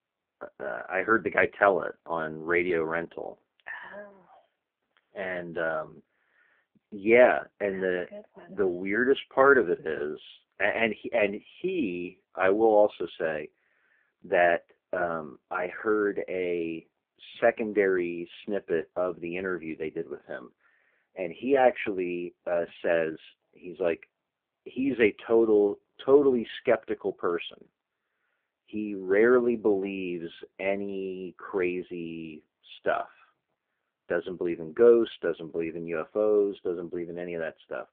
uh, I heard the guy tell it on Radio Rental, oh. and um, yeah, and That's the the weirdest part of it is, and and he, and he I will also say that um, I heard a secondary snippet of the interview they did with him, and he actually uh, says he's like he's a total totally skeptical person he rarely believes any crazy stuff doesn't believe in ghosts doesn't believe in ufo's doesn't believe in any of that stuff